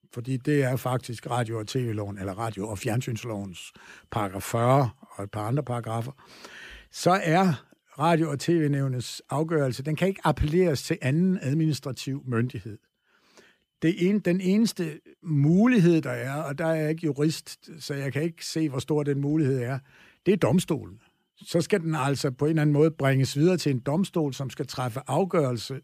fordi det er faktisk Radio- og Tv-loven, eller Radio- og Fjernsynslovens paragraf 40 og et par andre paragrafer, så er radio- og tv-nævnes afgørelse, den kan ikke appelleres til anden administrativ myndighed. Den eneste mulighed, der er, og der er jeg ikke jurist, så jeg kan ikke se, hvor stor den mulighed er, det er domstolen. Så skal den altså på en eller anden måde bringes videre til en domstol, som skal træffe afgørelse